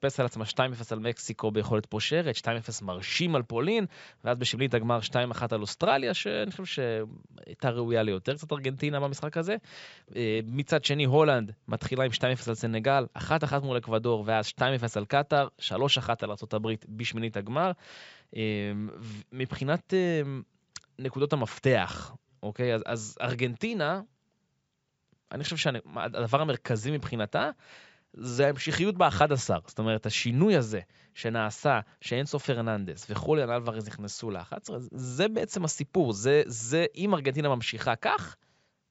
על עצמה, 2-0 על מקסיקו ביכולת פושרת, 2-0 מרשים על פולין, ואז בשבילי תגמר, 2-1 על אוסטרליה, שאני חושב שהייתה ראויה ליותר לי קצת ארגנטינה במשחק הזה. מצד שני, הולנד מתחילה עם 2-0 על סנגל, 1-1 מול אקוודור, ואז 2-0 על קטאר, 3-1 על ארה״ב בשמינית הגמר. ו... מבחינת... נקודות המפתח, אוקיי? אז, אז ארגנטינה, אני חושב שהדבר המרכזי מבחינתה זה ההמשכיות ב-11, זאת אומרת, השינוי הזה שנעשה, שאין סוף פרננדס וכולי, אלו וארז נכנסו לאחד עשרה, זה בעצם הסיפור, זה, זה אם ארגנטינה ממשיכה כך,